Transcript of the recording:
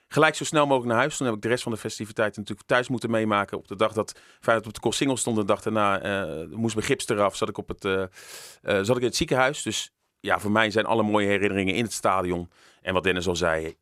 Gelijk zo snel mogelijk naar huis. Toen heb ik de rest van de festiviteit natuurlijk thuis moeten meemaken. Op de dag dat Feyenoord op de Korsingel stond. En de dag daarna uh, moest mijn gips eraf. Zat ik, op het, uh, uh, zat ik in het ziekenhuis. Dus ja, voor mij zijn alle mooie herinneringen in het stadion. En wat Dennis al zei.